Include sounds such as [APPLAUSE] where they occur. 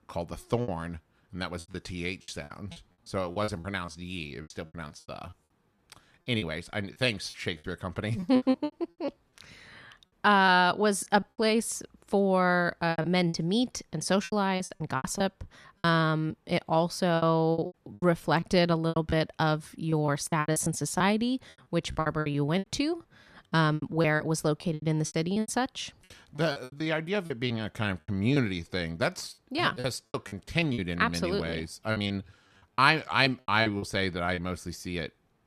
called the thorn, and that was the th sound. So it wasn't pronounced ye. It was still pronounced the. Anyways, I, thanks Shakespeare Company. [LAUGHS] uh, was a place for uh, men to meet and socialize and gossip. Um, it also reflected a little bit of your status in society, which barber you went to, um, where it was located in the city, and such. the The idea of it being a kind of community thing that's yeah h- has still continued in, in many ways. I mean, I I I will say that I mostly see it